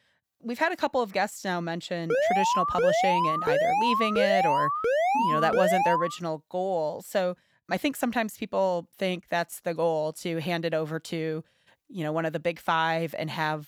we've had a couple of guests now mention traditional publishing and either leaving it or, you mm-hmm. know, that wasn't their original goal. So I think sometimes people think that's the goal to hand it over to, you know, one of the big five and have